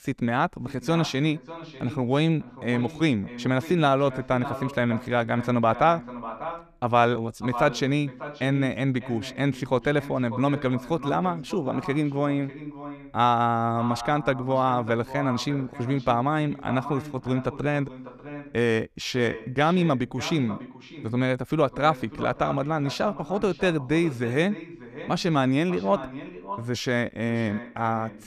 מעט, בחציון השני... אנחנו רואים אה, מוכרים שמנסים להעלות את הנכסים שלהם למכירה גם אצלנו באתר, אבל מצד שני אין, אין ביקוש, אין שיחות טלפון, הם לא מקבלים שיחות. למה? שוב, המחירים גבוהים, המשכנתה גבוהה, ולכן אנשים חושבים פעמיים, אנחנו לפחות רואים את הטרנד, אה, שגם אם הביקושים, זאת אומרת אפילו הטראפיק לאתר המדלן, נשאר פחות או יותר די זהה, מה שמעניין לראות זה